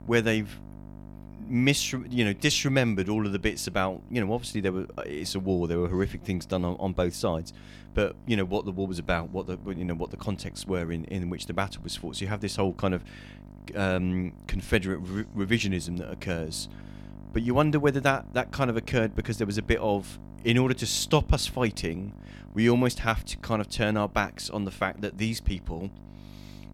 where they've misre- you know disremembered all of the bits about you know obviously there were, it's a war there were horrific things done on, on both sides, but you know what the war was about, what the you know what the contexts were in, in which the battle was fought. So you have this whole kind of. Um, confederate re- revisionism that occurs but you wonder whether that that kind of occurred because there was a bit of in order to stop us fighting we almost have to kind of turn our backs on the fact that these people